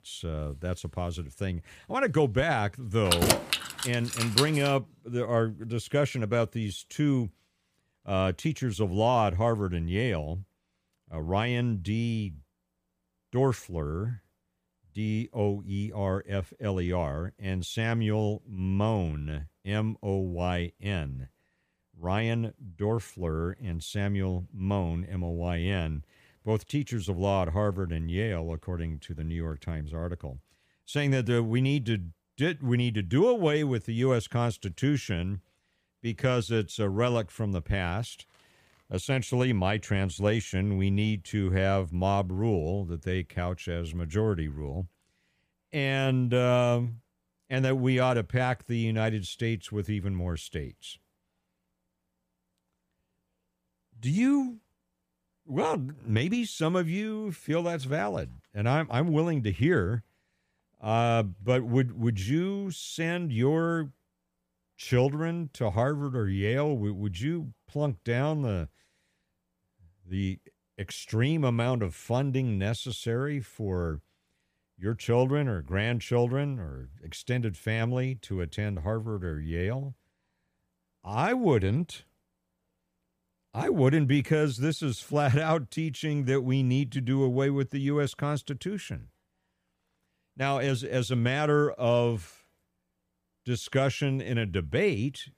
uh, that's a positive thing. I want to go back though. And, and bring up the, our discussion about these two uh, teachers of law at Harvard and Yale, uh, Ryan D. Dorfler, D O E R F L E R, and Samuel Mohn, M O Y N. Ryan Dorfler and Samuel Mohn, M O Y N, both teachers of law at Harvard and Yale, according to the New York Times article, saying that the, we need to. Did, we need to do away with the U.S. Constitution because it's a relic from the past. Essentially, my translation, we need to have mob rule that they couch as majority rule, and, uh, and that we ought to pack the United States with even more states. Do you, well, maybe some of you feel that's valid, and I'm, I'm willing to hear. Uh, but would, would you send your children to Harvard or Yale? Would you plunk down the, the extreme amount of funding necessary for your children or grandchildren or extended family to attend Harvard or Yale? I wouldn't. I wouldn't because this is flat out teaching that we need to do away with the U.S. Constitution now, as, as a matter of discussion in a debate,